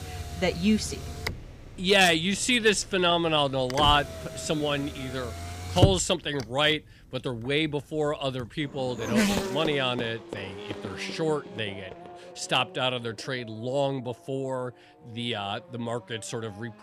that you see. Yeah, you see this phenomenon a lot. Someone either calls something right, but they're way before other people. They don't make money on it. They, if they're short, they get stopped out of their trade long before the uh, the market sort of